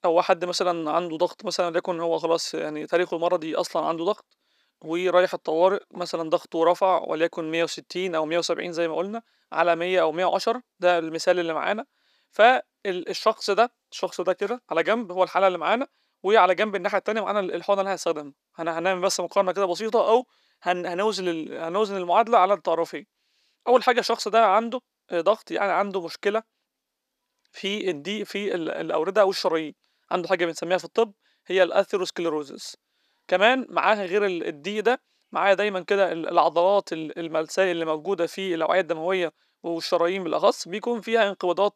او حد مثلا عنده ضغط مثلا يكون هو خلاص يعني تاريخه المرضي اصلا عنده ضغط ورايح الطوارئ مثلا ضغطه رفع وليكن 160 او 170 زي ما قلنا على 100 او 110 ده المثال اللي معانا فالشخص ده الشخص ده كده على جنب هو الحاله اللي معانا وعلى جنب الناحيه الثانيه معانا الحوض اللي هيستخدم هنعمل بس مقارنه كده بسيطه او هنوزن هنوزن المعادله على الطرفين اول حاجه الشخص ده عنده ضغط يعني عنده مشكله في الدي في الاورده او الشرايين عنده حاجه بنسميها في الطب هي الاثيروسكليروزس كمان معاها غير الدي ده معايا دايما كده العضلات الملساء اللي موجوده في الاوعيه الدمويه والشرايين بالاخص بيكون فيها